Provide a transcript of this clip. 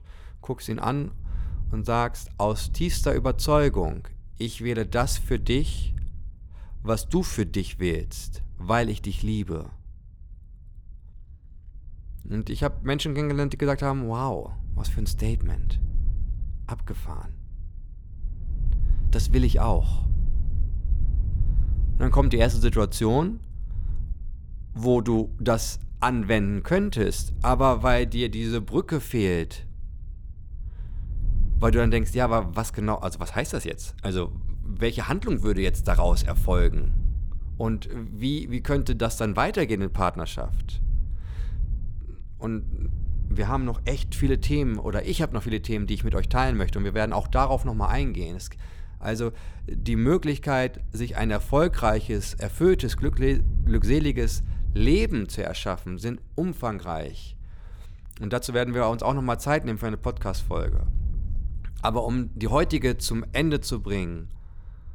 guckst ihn an und sagst, aus tiefster Überzeugung, ich wähle das für dich, was du für dich willst, weil ich dich liebe. Und ich habe Menschen kennengelernt, die gesagt haben: Wow, was für ein Statement. Abgefahren. Das will ich auch. Und dann kommt die erste Situation, wo du das anwenden könntest, aber weil dir diese Brücke fehlt. Weil du dann denkst: Ja, aber was genau, also was heißt das jetzt? Also, welche Handlung würde jetzt daraus erfolgen? Und wie, wie könnte das dann weitergehen in Partnerschaft? Und wir haben noch echt viele Themen, oder ich habe noch viele Themen, die ich mit euch teilen möchte. Und wir werden auch darauf nochmal eingehen. Es, also, die Möglichkeit, sich ein erfolgreiches, erfülltes, glückle- glückseliges Leben zu erschaffen, sind umfangreich. Und dazu werden wir uns auch nochmal Zeit nehmen für eine Podcast-Folge. Aber um die heutige zum Ende zu bringen,